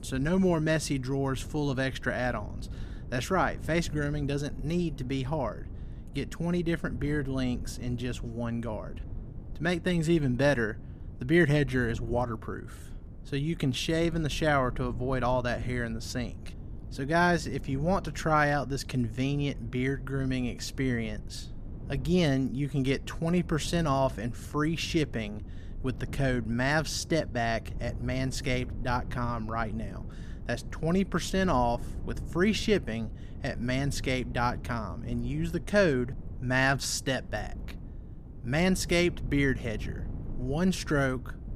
so no more messy drawers full of extra add ons that's right face grooming doesn't need to be hard. Get 20 different beard lengths in just one guard. To make things even better, the beard hedger is waterproof, so you can shave in the shower to avoid all that hair in the sink. So, guys, if you want to try out this convenient beard grooming experience, again, you can get 20% off and free shipping. With the code MAVSTEPBACK at Manscaped.com right now. That's 20% off with free shipping at Manscaped.com. And use the code MAVSTEPBACK. Manscaped Beard Hedger. One stroke,